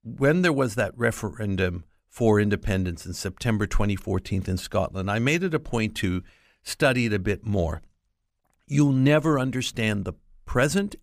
when there was that referendum for independence in September 2014 in Scotland, I made it a point to study it a bit more. You'll never understand the present,